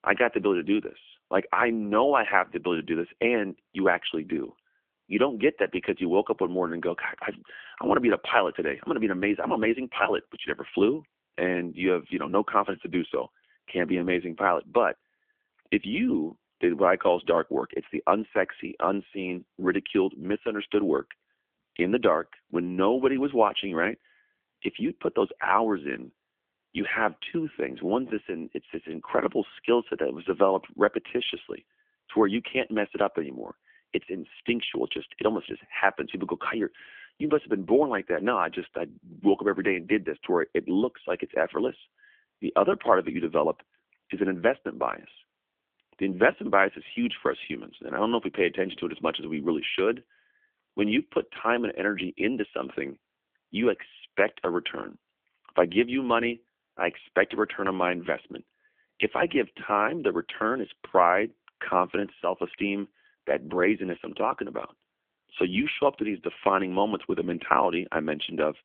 "I got the ability to do this. Like I know I have the ability to do this." And you actually do. You don't get that because you woke up one morning and go, God, I've, "I want to be a pilot today. I'm going to be an amazing. I'm an amazing pilot, but you never flew, and you have you know no confidence to do so. Can't be an amazing pilot. But if you did what I call dark work—it's the unsexy, unseen, ridiculed, misunderstood work. In the dark, when nobody was watching, right? If you put those hours in, you have two things. One's this—it's in, this incredible skill set that was developed repetitiously to where you can't mess it up anymore. It's instinctual; just it almost just happens. People go, "Guy, you—you must have been born like that." No, I just I woke up every day and did this to where it looks like it's effortless. The other part of it you develop is an investment bias. The investment bias is huge for us humans, and I don't know if we pay attention to it as much as we really should when you've put time and energy into something you expect a return if i give you money i expect a return on my investment if i give time the return is pride confidence self-esteem that brazenness i'm talking about so you show up to these defining moments with a mentality i mentioned of